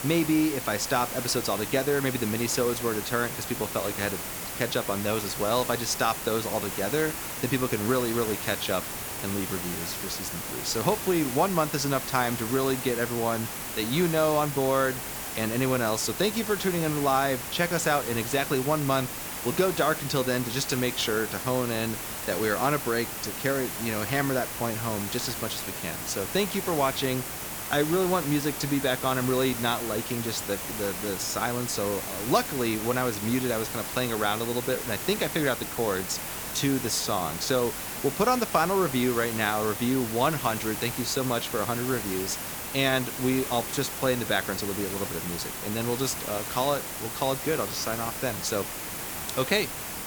Maybe if I stop episodes altogether, maybe the mini were a deterrent because people felt like they had to catch up on those as well. If I just stop those altogether, then people can really, really catch up and leave reviews for season three. So, hopefully, one month is enough time to really get everyone that you know on board and anyone else. So, thank you for tuning in live. Check us out in exactly one month. We'll go dark until then to just to make sure to hone in that we are on a break to carry, you know, hammer that point home just as much as we can. So, thank you for watching. I really want music to be back on. I'm really not liking just the the, the silence. So uh, luckily when I was muted I was kind of playing around a little bit and I think I figured out the chords to this song. So we'll put on the final review right now. Review 100. Thank you so much for 100 reviews and we'll just play in the background so there'll be a little bit of music and then we'll just uh, call it we'll call it good. I'll just sign off then. So okay,